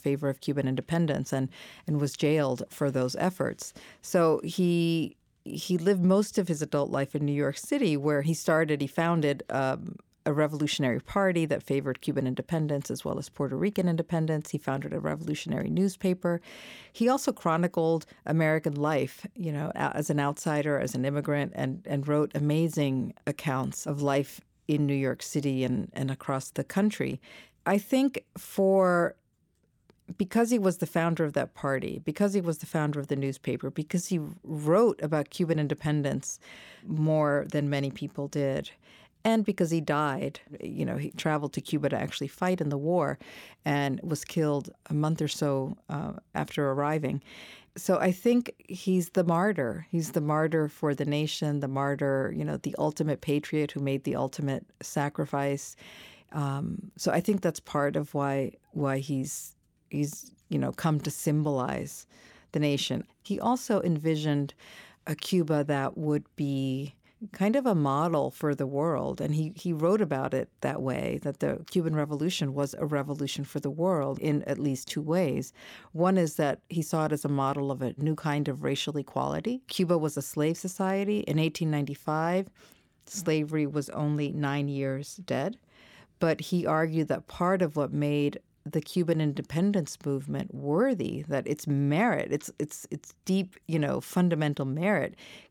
favor of cuban independence and and was jailed for those efforts so he he lived most of his adult life in new york city where he started he founded um, a revolutionary party that favored Cuban independence as well as Puerto Rican independence. He founded a revolutionary newspaper. He also chronicled American life, you know, as an outsider, as an immigrant, and and wrote amazing accounts of life in New York City and, and across the country. I think for because he was the founder of that party, because he was the founder of the newspaper, because he wrote about Cuban independence more than many people did and because he died you know he traveled to cuba to actually fight in the war and was killed a month or so uh, after arriving so i think he's the martyr he's the martyr for the nation the martyr you know the ultimate patriot who made the ultimate sacrifice um, so i think that's part of why why he's he's you know come to symbolize the nation he also envisioned a cuba that would be Kind of a model for the world. And he, he wrote about it that way that the Cuban Revolution was a revolution for the world in at least two ways. One is that he saw it as a model of a new kind of racial equality. Cuba was a slave society. In 1895, slavery was only nine years dead. But he argued that part of what made the cuban independence movement worthy that its merit its its it's deep you know fundamental merit